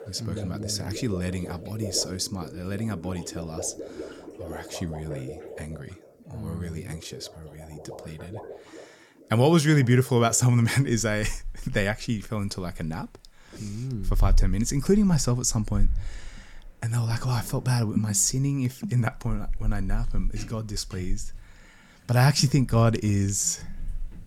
We've spoken mm-hmm. about this. They're actually letting our body is so smart. They're letting our body tell us, Oh, we're actually really angry. Mm. Oh, we're really anxious. We're really depleted. And what was really beautiful about some of them is they, they actually fell into like a nap mm. for five ten minutes, including myself at some point. And they were like, Oh, I felt bad with my sinning. If in that point, when I nap him, is God displeased. But I actually think God is,